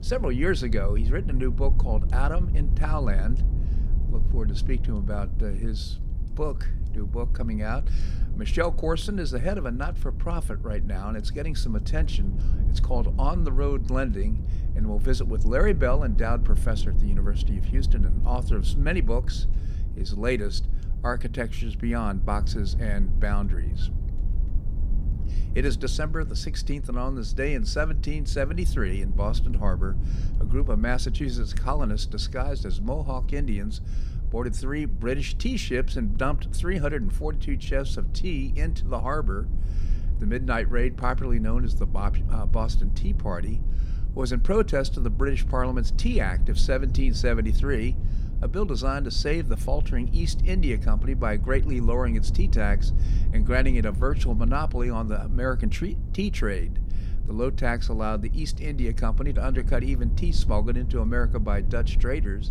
several years ago he's written a new book called adam in Towland. look forward to speak to him about uh, his book new book coming out Michelle Corson is the head of a not for profit right now, and it's getting some attention. It's called On the Road Lending, and we'll visit with Larry Bell, endowed professor at the University of Houston and author of many books. His latest, Architectures Beyond Boxes and Boundaries. It is December the 16th, and on this day in 1773 in Boston Harbor, a group of Massachusetts colonists disguised as Mohawk Indians. Boarded three British tea ships and dumped 342 chests of tea into the harbor. The Midnight Raid, popularly known as the Boston Tea Party, was in protest of the British Parliament's Tea Act of 1773, a bill designed to save the faltering East India Company by greatly lowering its tea tax and granting it a virtual monopoly on the American tea trade. The low tax allowed the East India Company to undercut even tea smuggled into America by Dutch traders.